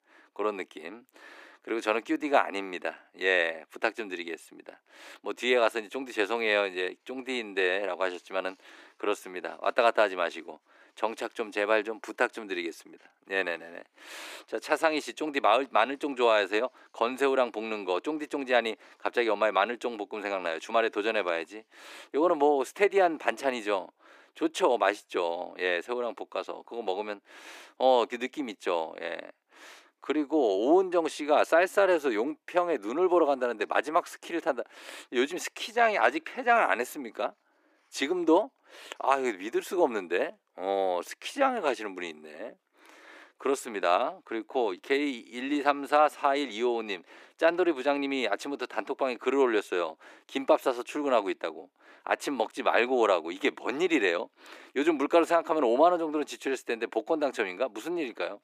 그런 느낌. 그리고 저는 큐디가 아닙니다. 예, 부탁 좀 드리겠습니다. 뭐, 뒤에 가서 이제 쫑디 죄송해요. 이제 쫑디인데 라고 하셨지만은 그렇습니다. 왔다 갔다 하지 마시고. 정착 좀, 제발 좀, 부탁 좀 드리겠습니다. 네네네네. 자, 차상희 씨, 쫑디 마늘, 마늘종 좋아하세요? 건새우랑 볶는 거. 쫑디쫑지하니 갑자기 엄마의 마늘쫑 볶음 생각나요. 주말에 도전해봐야지. 이거는 뭐, 스테디한 반찬이죠. 좋죠. 맛있죠. 예, 새우랑 볶아서. 그거 먹으면, 어, 그 느낌 있죠. 예. 그리고, 오은정 씨가 쌀쌀해서 용평에 눈을 보러 간다는데 마지막 스키를 탄다. 요즘 스키장이 아직 폐장을 안 했습니까? 지금도? 아, 이거 믿을 수가 없는데? 어 스키장에 가시는 분이 있네 그렇습니다 그리고 k12344125 님 짠돌이 부장님이 아침부터 단톡방에 글을 올렸어요 김밥 사서 출근하고 있다고 아침 먹지 말고 오라고 이게 뭔 일이래요 요즘 물가를 생각하면 5만원 정도는 지출했을 텐데 복권 당첨인가 무슨 일일까요